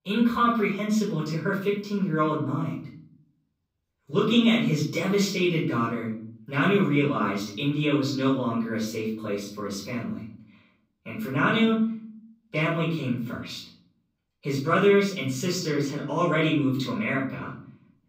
Incomprehensible to her 15 year old mind. Looking at his devastated daughter, Nanu realized India was no longer a safe place for his family. And for Nanu, family came first. His brothers and sisters had already moved to America.